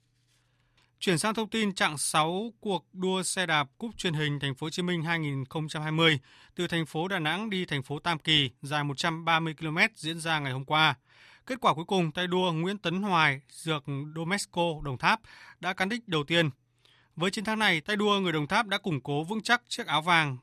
Chuyển sang thông tin trạng 6 cuộc đua xe đạp cúp truyền hình Thành phố Hồ Chí Minh 2020 từ thành phố Đà Nẵng đi thành phố Tam Kỳ dài 130 km diễn ra ngày hôm qua. Kết quả cuối cùng tay đua Nguyễn Tấn Hoài dược Domesco Đồng Tháp đã cán đích đầu tiên. Với chiến thắng này, tay đua người Đồng Tháp đã củng cố vững chắc chiếc áo vàng